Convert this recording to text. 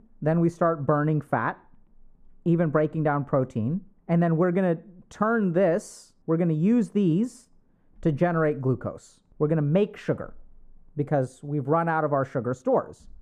then we start burning fat, even breaking down protein. And then we're gonna turn this, we're gonna use these to generate glucose. We're gonna make sugar because we've run out of our sugar stores.